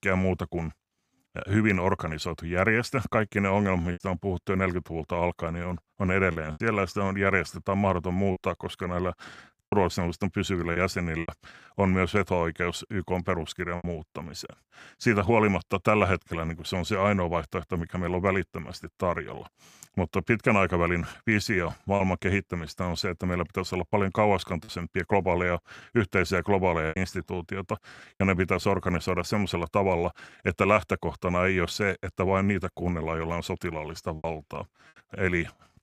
muuta kuin hyvin organisoitu järjestö. Kaikki ne ongelmat, mistä on puhuttu jo 40-luvulta alkaen, niin on on edelleen siellä. Sitä on järjestetään mahdoton muuttaa, koska näillä on pysyvillä jäsenillä on myös veto-oikeus YK peruskirjan muuttamiseen. Siitä huolimatta tällä hetkellä niin se on se ainoa vaihtoehto, mikä meillä on välittömästi tarjolla. Mutta pitkän aikavälin visio maailman kehittämistä on se, että meillä pitäisi olla paljon kauaskantoisempia globaaleja, yhteisiä globaaleja instituutioita. Ja ne pitäisi organisoida semmoisella tavalla, että lähtökohtana ei ole se, että vain niitä kuunnellaan, joilla on sotilaallista valtaa. Eli